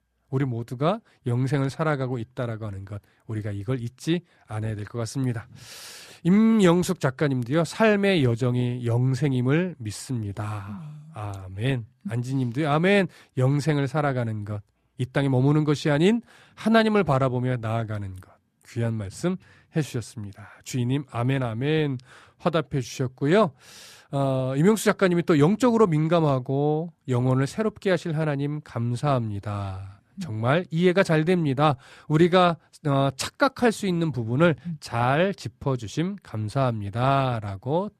우리 모두가 영생을 살아가고 있다라고 하는 것 우리가 이걸 잊지 않아야 될것 같습니다 임영숙 작가님도요 삶의 여정이 영생임을 믿습니다. 아멘. 안지님도 아멘. 영생을 살아가는 것. 이 땅에 머무는 것이 아닌 하나님을 바라보며 나아가는 것. 귀한 말씀 해주셨습니다. 주인님 아멘아멘 아멘. 화답해 주셨고요. 어, 이명수 작가님이 또 영적으로 민감하고 영혼을 새롭게 하실 하나님 감사합니다. 정말 이해가 잘 됩니다. 우리가 어, 착각할 수 있는 부분을 잘 짚어주심 감사합니다. 라고